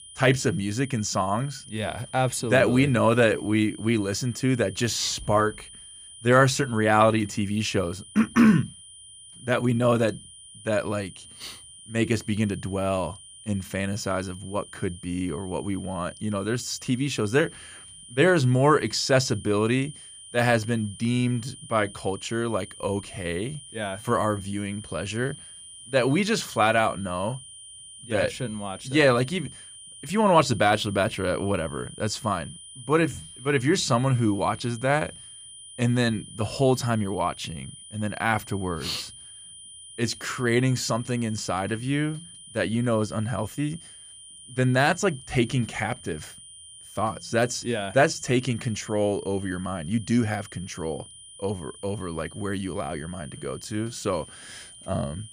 Types of music and songs. Yeah, absolutely. That we know that we we listen to that just spark there are certain reality TV shows that we know that that like make us begin to dwell and fantasize of what could be or what we want. You know, there's TV shows. There there is more accessibility that has been deemed by culture like okay yeah. for our viewing pleasure that we just flat out know. That, yeah, I shouldn't watch that. Yeah, like even If you want to watch The Bachelor, Bachelorette, whatever, that's fine. But if, but if you're someone who watches that and then the whole time you're watching and then afterwards it's creating something inside of you that you know is unhealthy, then that's like taking captive thoughts. That's, yeah, that's taking control over your mind. You do have control over, over like where you allow your mind to go to. So, um,